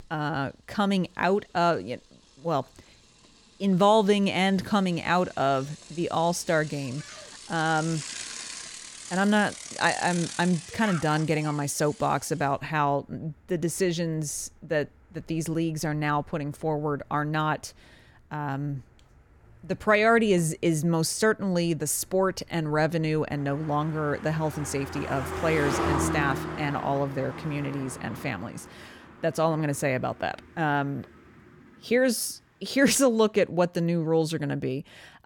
coming out of, you know, well, involving and coming out of the All Star game. Um, and I'm not I, i'm I'm kind of done getting on my soapbox about how the decisions that that these leagues are now putting forward are not um, the priority is is most certainly the sport and revenue and no longer the health and safety of players and staff and all of their communities and families. That's all I'm gonna say about that. um here's here's a look at what the new rules are gonna be.